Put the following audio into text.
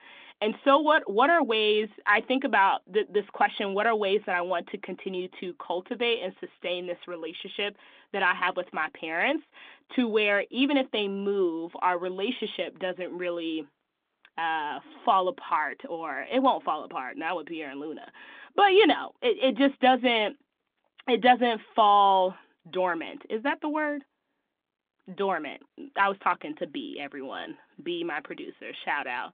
and so what what are ways i think about th- this question what are ways that i want to continue to cultivate and sustain this relationship that i have with my parents to where even if they move our relationship doesn't really uh fall apart or it won't fall apart now with pierre and luna but you know it, it just doesn't it doesn't fall dormant is that the word dormant i was talking to B. everyone be my producer shout out